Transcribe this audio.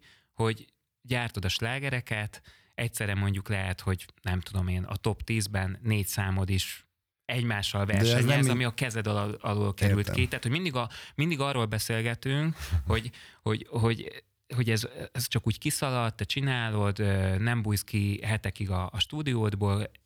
hogy gyártod a slágereket, egyszerre mondjuk lehet, hogy nem tudom én, a top 10-ben négy számod is egymással versenyez, ez í- ami a kezed al- alól került értem. ki. Tehát, hogy mindig, a, mindig arról beszélgetünk, hogy, hogy, hogy, hogy, hogy ez, ez, csak úgy kiszaladt, te csinálod, nem bújsz ki hetekig a, a stúdiódból,